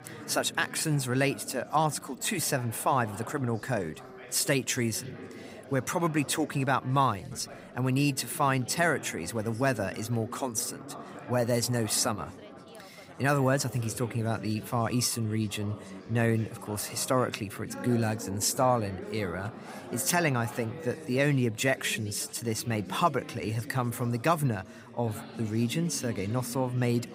such actions relate to Article 275 of the Criminal Code, state treason. We're probably talking about mines, and we need to find territories where the weather is more constant, where there's no summer. In other words, I think he's talking about the Far Eastern region, known, of course, historically for its gulags and Stalin era. It's telling, I think, that the only objections to this made publicly have come from the governor of the region, Sergei Nosov, made